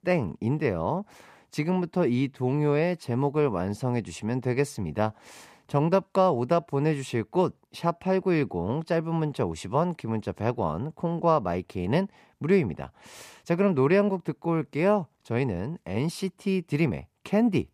지금부터 이 동요의 제목을 완성해 주시면 되겠습니다. 정답과 오답 보내주실 곳, 샵8910, 짧은 문자 50원, 긴문자 100원, 콩과 마이케이는 무료입니다. 자, 그럼 노래 한곡 듣고 올게요. 저희는 NCT 드림의 캔디